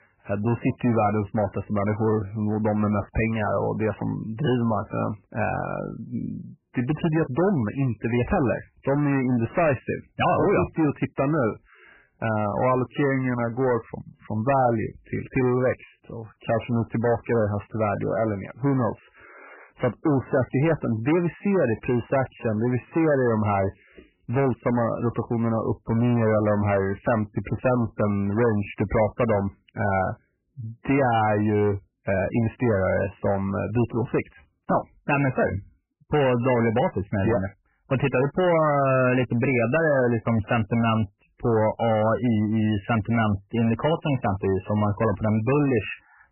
eh, då sitter ju världens smartaste människor och de med mest pengar och det som driver marknaden. Eh, det betyder ju att de inte vet heller. De är ju indecisive. Ja, de sitter ju och tittar nu eh, och allokeringarna går från, från value till tillväxt och kanske nu tillbaka då i höst till value eller ner, who knows. Så att osäkerheten, det vi ser i price action det vi ser i de här våldsamma rotationerna upp och ner, eller de här 50 procenten range du pratade om, det är ju investerare som byter åsikt. Ja, nämen så är det. På daglig basis, mer eller yeah. mindre. Och Tittar du på lite bredare liksom sentiment, på AI I, indikator exempel exempelvis, om man kollar på den bullish